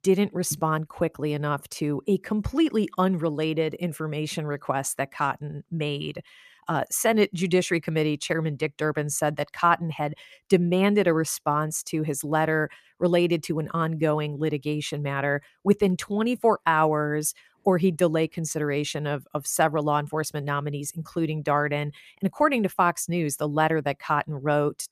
didn't respond quickly enough to a completely unrelated information request that Cotton made. Uh, Senate Judiciary Committee Chairman Dick Durbin said that Cotton had demanded a response to his letter related to an ongoing litigation matter within 24 hours. Or he'd delay consideration of, of several law enforcement nominees, including Darden. And according to Fox News, the letter that Cotton wrote